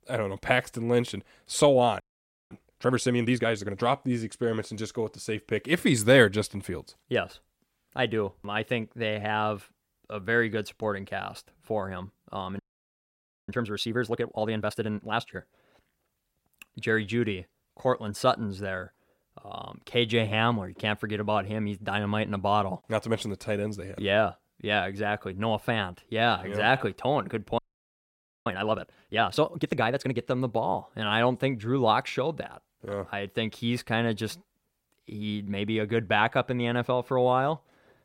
I, I don't know Paxton Lynch and so on. Trevor Simeon. These guys are going to drop these experiments and just go with the safe pick if he's there. Justin Fields. Yes, I do. I think they have a very good supporting cast for him. Um, in terms of receivers, look at all they invested in last year. Jerry Judy, Cortland Sutton's there, um, K.J. Hamler, you can't forget about him, he's dynamite in a bottle. Not to mention the tight ends they have. Yeah, yeah, exactly. Noah Fant, yeah, exactly. Yeah. Tone, good point, I love it. Yeah, so get the guy that's going to get them the ball, and I don't think Drew Locke showed that. Yeah. I think he's kind of just he maybe a good backup in the NFL for a while